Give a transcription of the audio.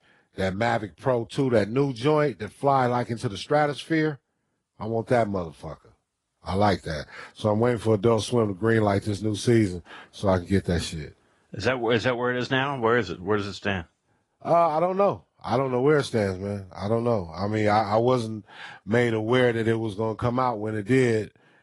Mavic Pro 2, that new joint that fly like into the stratosphere. I want that motherfucker. I like that. So I'm waiting for Adult Swim to green light this new season so I can get that shit. Is that, is that where it is now? Where is it? Where does it stand? Uh, I don't know. I don't know where it stands, man. I don't know. I mean I, I wasn't made aware that it was gonna come out when it did.